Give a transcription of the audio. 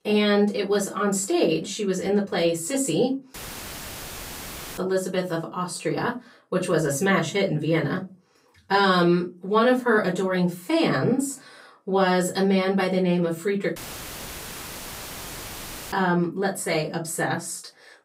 And it was on stage, she was in the play Sissy Elizabeth of Austria, which was a smash hit in Vienna. Um, one of her adoring fans was a man by the name of Friedrich um, let's say, obsessed